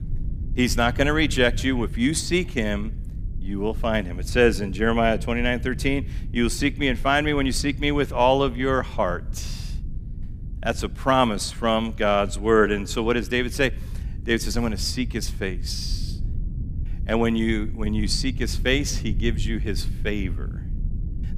He's not going to reject you. If you seek him, you will find him. It says in Jeremiah 29:13: You will seek me and find me when you seek me with all of your heart. That's a promise from God's Word. And so what does David say? David says, I'm going to seek his face. And when you, when you seek his face, he gives you his favor.